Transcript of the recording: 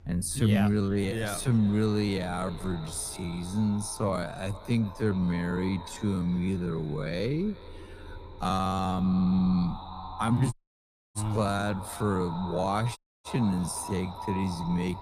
and some, yep, really, yep. some really average seasons so I, I think they're married to him either way um, i'm just mm-hmm. glad for washington's sake that he's